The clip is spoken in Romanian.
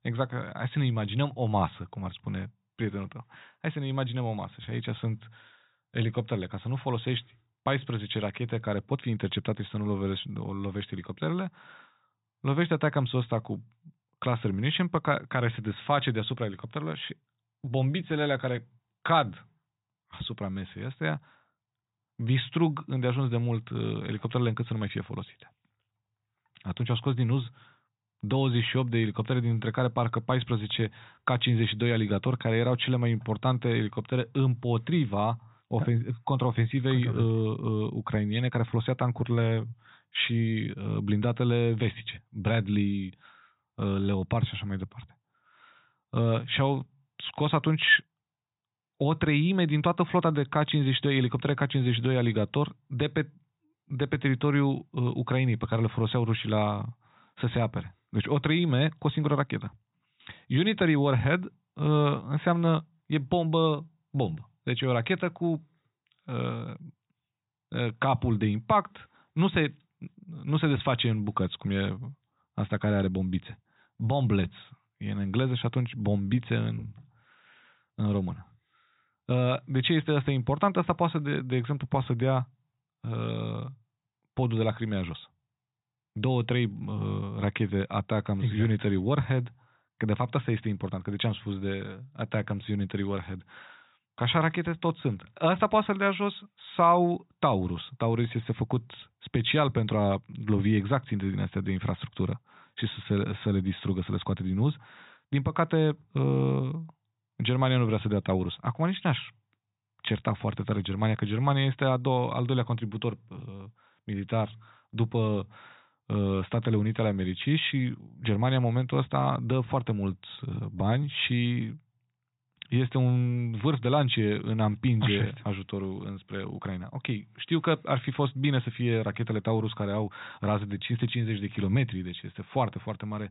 Exact. Hai să ne imaginăm o masă, cum ar spune prietenul tău. Hai să ne imaginăm o masă, și aici sunt elicopterele. Ca să nu folosești 14 rachete care pot fi interceptate și să nu lovești, lovești elicopterele, lovești atacul sosta cu Cluster Munition, pe care se desface deasupra elicopterelor, și bombițele alea care cad. Asupra mesei astea, distrug îndeajuns ajuns de mult uh, elicopterele, încât să nu mai fie folosite. Atunci au scos din uz 28 de elicoptere, dintre care parcă 14 K-52 aligator, care erau cele mai importante elicoptere împotriva ofenzi- da? contraofensivei uh, uh, ucrainiene, care folosea ancurile și uh, blindatele vestice, Bradley, uh, Leopard și așa mai departe. Uh, și au scos atunci o treime din toată flota de K-52 elicoptere K-52 aligator de pe, de pe teritoriul uh, Ucrainei pe care le foloseau rușii la să se apere. Deci o treime cu o singură rachetă. Unitary warhead uh, înseamnă e bombă, bombă. Deci e o rachetă cu uh, uh, capul de impact nu se, nu se desface în bucăți, cum e asta care are bombițe. Bomblets e în engleză și atunci bombițe în, în română. De ce este asta important? Asta, poate să de, de exemplu, poate să dea uh, podul de la Crimea jos. Două, trei uh, rachete Attack on exact. Unitary Warhead, că de fapt asta este important, că de ce am spus de Attack on Unitary Warhead? Că așa rachete tot sunt. Asta poate să le dea jos sau Taurus. Taurus este făcut special pentru a lovi exact ținte din astea de infrastructură și să, se, să le distrugă, să le scoate din uz. Din păcate... Uh, Germania nu vrea să dea taurus. Acum nici n-aș certa foarte tare Germania, că Germania este a doua, al doilea contributor uh, militar după uh, Statele Unite ale Americii și Germania în momentul ăsta dă foarte mulți uh, bani și este un vârf de lance în a împinge a ajutorul înspre Ucraina. Ok, știu că ar fi fost bine să fie rachetele Taurus care au rază de 550 de kilometri, deci este foarte, foarte mare.